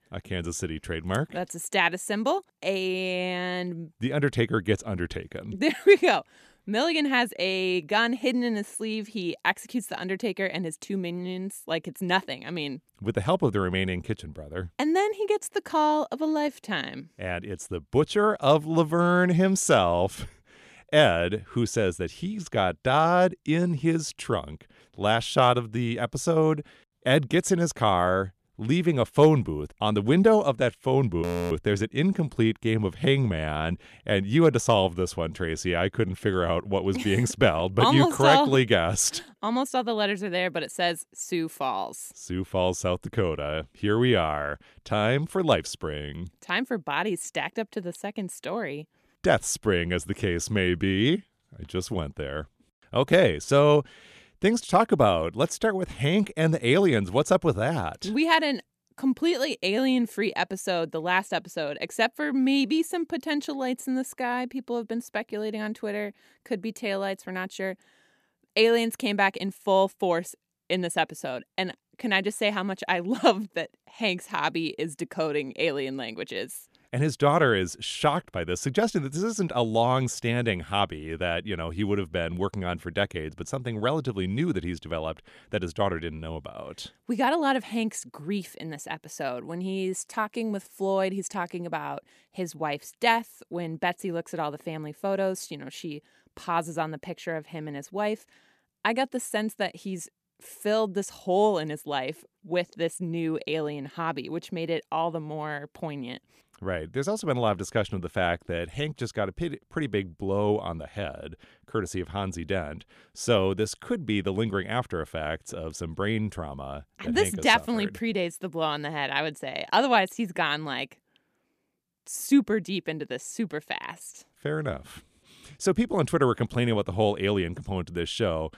a Kansas City trademark. That's a status symbol. And the Undertaker gets undertaken. There we go. Milligan has a gun hidden in his sleeve. He executes the Undertaker and his two minions. Like it's nothing. I mean. With the help of the remaining kitchen brother. And then he gets the call of a lifetime. And it's the butcher of Laverne himself, Ed, who says that he's got Dodd in his trunk. Last shot of the episode. Ed gets in his car. Leaving a phone booth. On the window of that phone booth, there's an incomplete game of Hangman. And you had to solve this one, Tracy. I couldn't figure out what was being spelled, but you correctly all, guessed. Almost all the letters are there, but it says Sioux Falls. Sioux Falls, South Dakota. Here we are. Time for Life Spring. Time for bodies stacked up to the second story. Death Spring, as the case may be. I just went there. Okay, so things to talk about. Let's start with Hank and the aliens. What's up with that? We had an completely alien free episode the last episode except for maybe some potential lights in the sky people have been speculating on twitter could be tail lights we're not sure aliens came back in full force in this episode and can i just say how much i love that hank's hobby is decoding alien languages and his daughter is shocked by this, suggesting that this isn't a long-standing hobby that, you know, he would have been working on for decades, but something relatively new that he's developed that his daughter didn't know about. We got a lot of Hank's grief in this episode. When he's talking with Floyd, he's talking about his wife's death. When Betsy looks at all the family photos, you know, she pauses on the picture of him and his wife. I got the sense that he's filled this hole in his life with this new alien hobby, which made it all the more poignant. Right. There's also been a lot of discussion of the fact that Hank just got a pretty big blow on the head, courtesy of Hansi Dent. So, this could be the lingering after effects of some brain trauma. That this Hank has definitely suffered. predates the blow on the head, I would say. Otherwise, he's gone like super deep into this super fast. Fair enough. So, people on Twitter were complaining about the whole alien component of this show